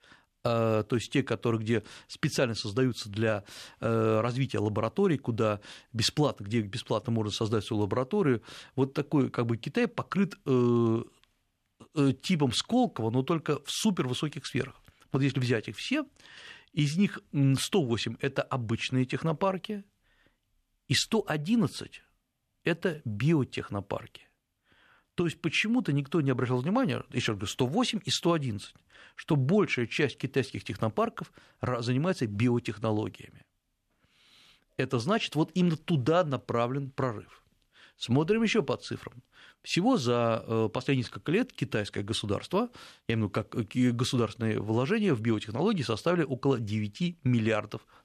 то есть те, которые где специально создаются для развития лабораторий, куда бесплатно, где бесплатно можно создать свою лабораторию, вот такой как бы Китай покрыт типом Сколково, но только в супервысоких сферах. Вот если взять их все, из них 108 это обычные технопарки, и 111 это биотехнопарки. То есть почему-то никто не обращал внимания, еще раз говорю, 108 и 111, что большая часть китайских технопарков занимается биотехнологиями. Это значит, вот именно туда направлен прорыв. Смотрим еще по цифрам. Всего за последние несколько лет китайское государство, я имею в виду, как государственные вложения в биотехнологии составили около 9 миллиардов